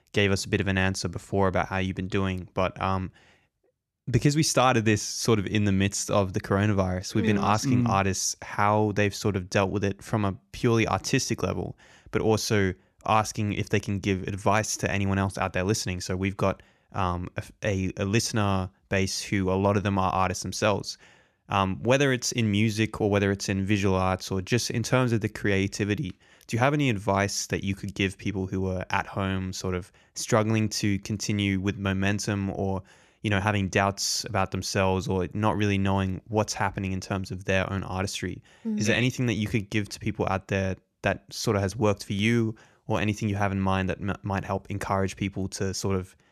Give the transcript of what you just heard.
gave us a bit of an answer before about how you've been doing. But um because we started this sort of in the midst of the coronavirus, we've yes. been asking mm-hmm. artists how they've sort of dealt with it from a purely artistic level, but also asking if they can give advice to anyone else out there listening. So we've got um, a, a, a listener base who a lot of them are artists themselves. Um, whether it's in music or whether it's in visual arts or just in terms of the creativity, do you have any advice that you could give people who are at home sort of struggling to continue with momentum or, you know, having doubts about themselves or not really knowing what's happening in terms of their own artistry? Mm-hmm. Is there anything that you could give to people out there that sort of has worked for you or anything you have in mind that m- might help encourage people to sort of?